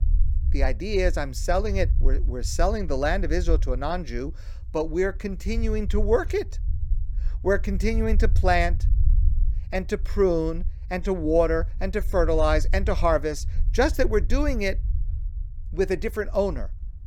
the idea is I'm selling it, we're, we're selling the land of Israel to a non Jew, but we're continuing to work it. We're continuing to plant and to prune and to water and to fertilize and to harvest, just that we're doing it with a different owner.